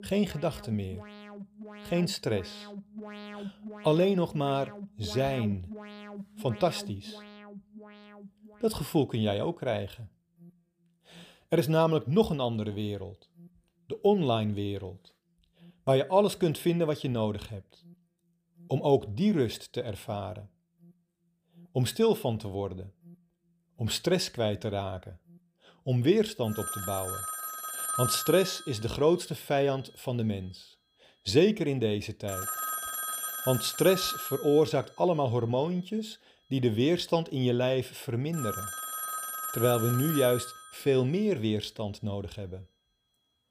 Geen gedachten meer. Geen stress. Alleen nog maar zijn. Fantastisch. Dat gevoel kun jij ook krijgen. Er is namelijk nog een andere wereld, de online wereld, waar je alles kunt vinden wat je nodig hebt om ook die rust te ervaren. Om stil van te worden, om stress kwijt te raken, om weerstand op te bouwen. Want stress is de grootste vijand van de mens. Zeker in deze tijd. Want stress veroorzaakt allemaal hormoontjes die de weerstand in je lijf verminderen. Terwijl we nu juist veel meer weerstand nodig hebben.